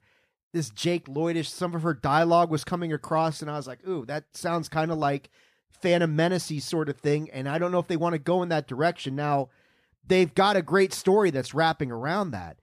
this Jake Lloydish, some of her dialogue was coming across and I was like, ooh, that sounds kind of like Phantom Menace sort of thing. And I don't know if they want to go in that direction. Now They've got a great story that's wrapping around that,